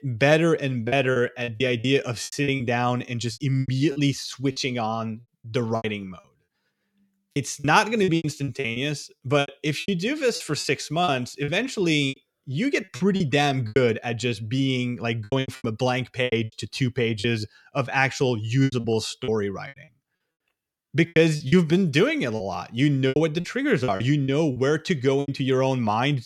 better and better at the idea of sitting down and just immediately switching on the writing mode. It's not going to be instantaneous, but if you do this for six months, eventually. You get pretty damn good at just being like going from a blank page to two pages of actual usable story writing because you've been doing it a lot. You know what the triggers are, you know where to go into your own mind